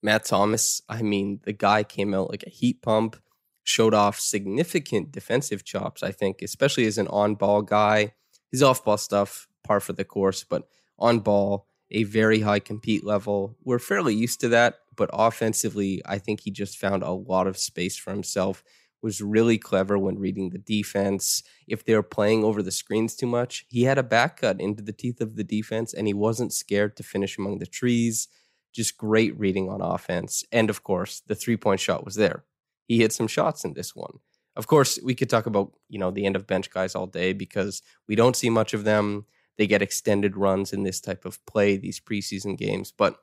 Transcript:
Matt Thomas, I mean, the guy came out like a heat pump, showed off significant defensive chops, I think, especially as an on ball guy. His off ball stuff, par for the course, but on ball, a very high compete level. We're fairly used to that, but offensively, I think he just found a lot of space for himself was really clever when reading the defense if they were playing over the screens too much he had a back cut into the teeth of the defense and he wasn't scared to finish among the trees just great reading on offense and of course the three point shot was there he hit some shots in this one of course we could talk about you know the end of bench guys all day because we don't see much of them they get extended runs in this type of play these preseason games but